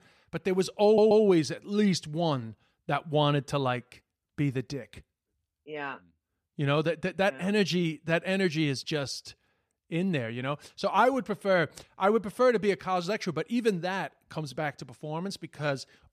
But there was always at least one that wanted to like be the dick. Yeah. You know that that, that yeah. energy that energy is just in there. You know, so I would prefer I would prefer to be a college lecturer. But even that comes back to performance because